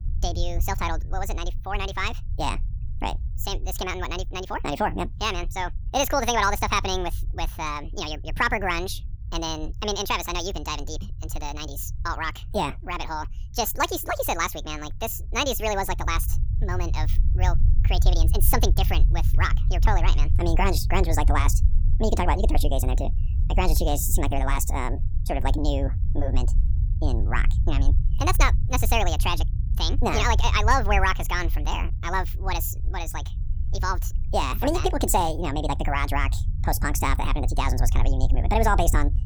debut self-titled what was it 94 95 yeah right same this came out in what 94 94 yeah yeah man so it is cool to think about all this stuff happening with with um, you know your your proper grunge and then I mean and Travis I know you've been diving deep into the 90s alt rock. Yeah. Rabbit hole. Just like you like you said last week man like this 90s really was like the last moment of real creativity and and something different with rock. You're totally right man. I mean grunge grunge was like the last I mean you could talk about you could throw shoegaze in there too. Like grunge and shoegaze seemed like they were the last um, sort of like new movement in rock you know what i mean and that's not necessarily a tragic thing no you know like i love where rock has gone from there i love what is what is like evolved yeah i mean you, people could say you know maybe like the garage rock post punk stuff that happened in the 2000s was kind of a unique movement but it was all based on